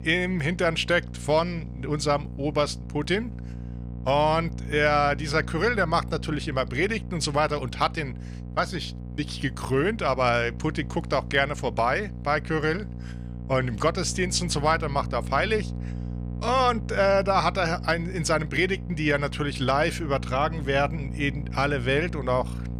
im Hintern steckt von unserem obersten Putin. Und er, dieser Kyrill, der macht natürlich immer Predigten und so weiter und hat den, weiß ich, nicht gekrönt, aber Putin guckt auch gerne vorbei bei Kyrill und im Gottesdienst und so weiter, macht er feilig. Und äh, da hat er in seinen Predigten, die ja natürlich live übertragen werden in alle Welt und auch